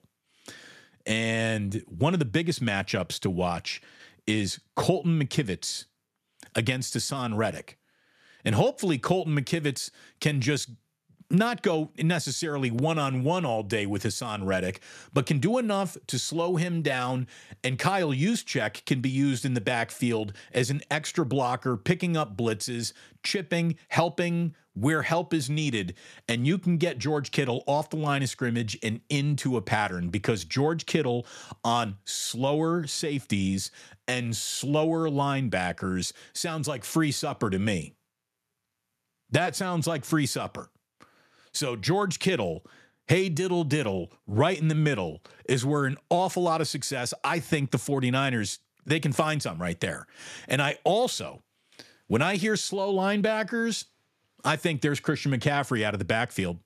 and one of the biggest matchups to watch is colton mckivitz against hassan reddick and hopefully colton mckivitz can just not go necessarily one on one all day with Hassan Reddick, but can do enough to slow him down. And Kyle Yuschek can be used in the backfield as an extra blocker, picking up blitzes, chipping, helping where help is needed. And you can get George Kittle off the line of scrimmage and into a pattern because George Kittle on slower safeties and slower linebackers sounds like free supper to me. That sounds like free supper so george kittle hey diddle diddle right in the middle is where an awful lot of success i think the 49ers they can find some right there and i also when i hear slow linebackers i think there's christian mccaffrey out of the backfield